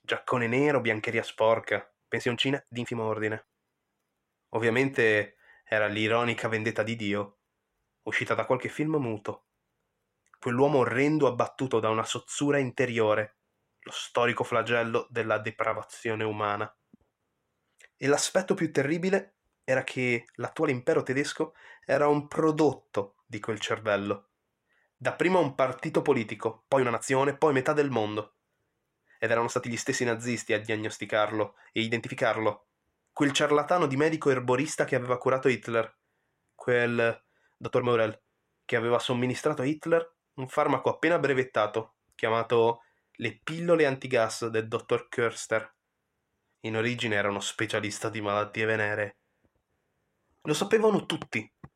giaccone nero, biancheria sporca, pensioncine di infimo ordine. Ovviamente era l'ironica vendetta di Dio, uscita da qualche film muto. Quell'uomo orrendo abbattuto da una sozzura interiore, lo storico flagello della depravazione umana. E l'aspetto più terribile era che l'attuale Impero tedesco era un prodotto di quel cervello. Dapprima un partito politico, poi una nazione, poi metà del mondo. Ed erano stati gli stessi nazisti a diagnosticarlo e identificarlo. Quel ciarlatano di medico erborista che aveva curato Hitler. Quel dottor Murrell che aveva somministrato a Hitler un farmaco appena brevettato, chiamato le pillole antigas del dottor Koernster. In origine era uno specialista di malattie venere. Lo sapevano tutti,